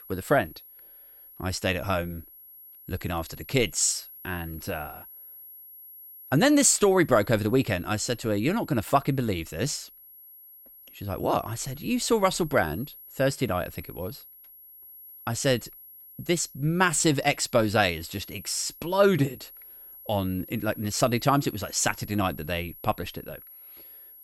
with a friend. I stayed at home looking after the kids, and, uh, and then this story broke over the weekend, I said to her, you're not going to fucking believe this, she's like, what? I said, you saw Russell Brand, Thursday night, I think it was, I said, this massive expose, has just exploded, on, in, like, in the Sunday Times, it was like Saturday night, that they published it though,